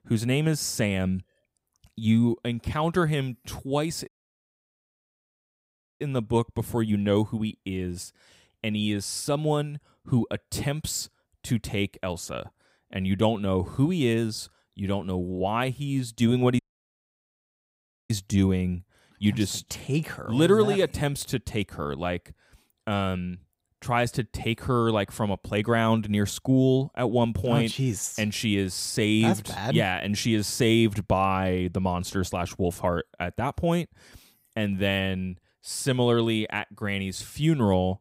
whose name is Sam. You encounter him twice in the book before you know who he is, and he is someone who attempts to take Elsa. And you don't know who he is. You don't know why he's doing what he's doing. You I'm just, just like, take her literally. Attempts to take her, like, um, tries to take her, like, from a playground near school at one point, point. Oh, and she is saved. That's bad. Yeah, and she is saved by the monster slash wolf heart at that point. And then, similarly, at Granny's funeral,